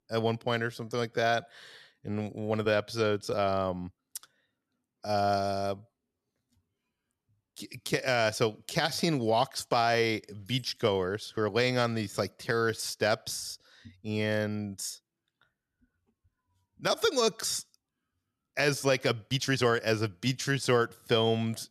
at one point or something like that in one of the episodes um uh uh, so cassian walks by beachgoers who are laying on these like terrace steps and nothing looks as like a beach resort as a beach resort filmed